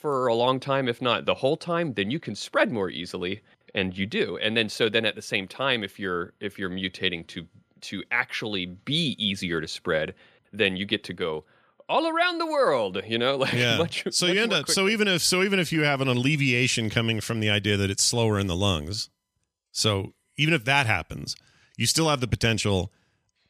a long time, if not the whole time, then you can spread more easily and you do and then so then at the same time if you're if you're mutating to to actually be easier to spread then you get to go all around the world you know like yeah. much, so much you end more up quicker. so even if so even if you have an alleviation coming from the idea that it's slower in the lungs so even if that happens you still have the potential